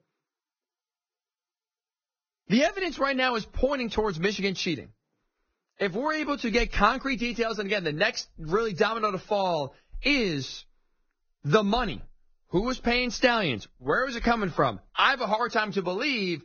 the evidence right now is pointing towards michigan cheating if we're able to get concrete details and again the next really domino to fall is the money. Who is paying Stallions? Where is it coming from? I have a hard time to believe